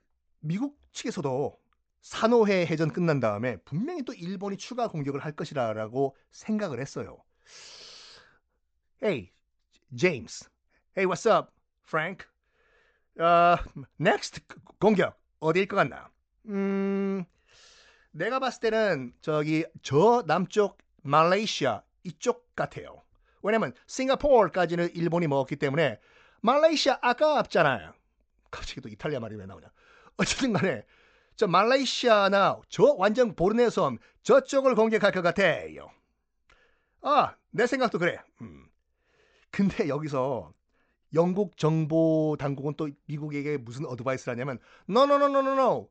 미국 측에서도 산호해 해전 끝난 다음에 분명히 또 일본이 추가 공격을 할 것이라고 생각을 했어요. 에이, 제임스! Hey, what's up, Frank? Uh, next 공격 어디일 것 같나? 음, 내가 봤을 때는 저기 저 남쪽 말레이시아 이쪽 같아요. 왜냐면 싱가포르까지는 일본이 먹었기 때문에 말레이시아 아까 앞잖아요. 갑자기 또 이탈리아 말이 왜 나오냐? 어쨌든간에 저 말레이시아나 저 완전 보르네 섬 저쪽을 공격할 것 같아요. 아, 내 생각도 그래. 음. 근데 여기서 영국 정보 당국은 또 미국에게 무슨 어드바이스를 하냐면, No, no, no, no, no, no.